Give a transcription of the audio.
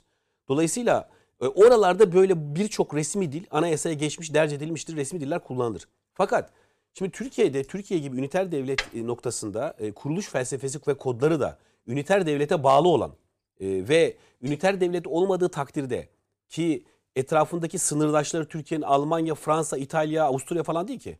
Dolayısıyla oralarda böyle birçok resmi dil anayasaya geçmiş, derc edilmiştir. Resmi diller kullanılır. Fakat Şimdi Türkiye'de Türkiye gibi üniter devlet noktasında e, kuruluş felsefesi ve kodları da üniter devlete bağlı olan e, ve üniter devlet olmadığı takdirde ki etrafındaki sınırdaşları Türkiye'nin Almanya, Fransa, İtalya, Avusturya falan değil ki.